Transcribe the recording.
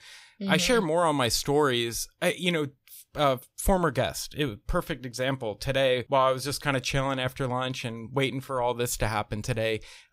I share more on my stories. I, you know, a uh, former guest, it was a perfect example. Today, while I was just kind of chilling after lunch and waiting for all this to happen today,